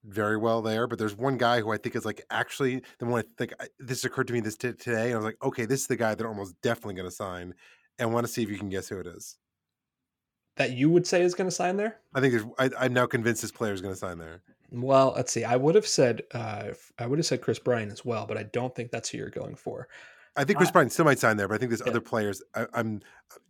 very well there but there's one guy who i think is like actually the one i think I, this occurred to me this t- today and i was like okay this is the guy that almost definitely going to sign and want to see if you can guess who it is that you would say is going to sign there? I think I, I'm now convinced this player is going to sign there. Well, let's see. I would have said uh I would have said Chris Bryant as well, but I don't think that's who you're going for. I think Chris uh, Bryant still might sign there, but I think there's yeah. other players, I, I'm